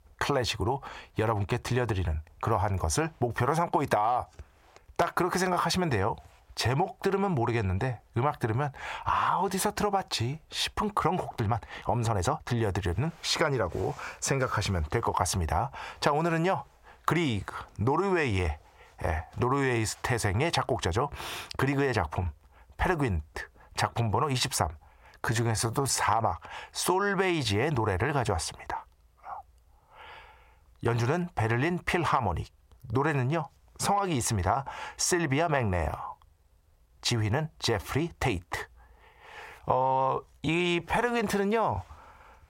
클래식으로 여러분께 들려드리는 그러한 것을 목표로 삼고 있다. 딱 그렇게 생각하시면 돼요. 제목 들으면 모르겠는데 음악 들으면 아 어디서 들어봤지 싶은 그런 곡들만 엄선해서 들려드리는 시간이라고 생각하시면 될것 같습니다. 자 오늘은요, 그리그 노르웨이의 노르웨이의 태생의 작곡자죠. 그리그의 작품 페르귄트 작품 번호 23그 중에서도 사막 솔베이지의 노래를 가져왔습니다. 연주는 베를린 필하모닉, 노래는요 성악이 있습니다. 실비아 맥네어, 지휘는 제프리 테이트. 어, 이 페르귄트는요